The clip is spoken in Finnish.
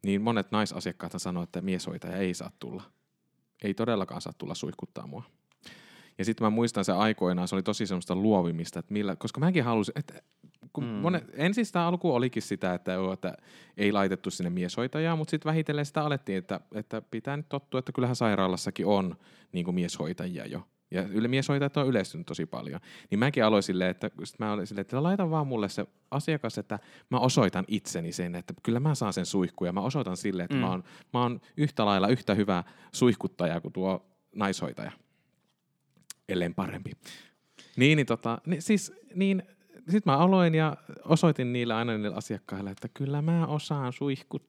niin monet naisasiakkaat sanoivat, että mieshoitaja ei saa tulla. Ei todellakaan saa tulla suihkuttaa mua. Ja sitten mä muistan se aikoinaan, se oli tosi semmoista luovimista, että millä, koska mäkin halusin, että mm. ensin sitä alku olikin sitä, että, että, ei laitettu sinne mieshoitajaa, mutta sitten vähitellen sitä alettiin, että, että, pitää nyt tottua, että kyllähän sairaalassakin on niinku mieshoitajia jo. Ja ylimieshoitajat on yleistynyt tosi paljon. Niin mäkin aloin silleen, että sit mä aloin silleen, että laitan vaan mulle se asiakas, että mä osoitan itseni sen, että kyllä mä saan sen suihkua, ja mä osoitan sille, että mm. mä oon mä yhtä lailla yhtä hyvä suihkuttaja kuin tuo naishoitaja, ellei parempi. Niin, niin, tota, niin siis niin, sitten mä aloin ja osoitin niille aina niille asiakkaille, että kyllä mä osaan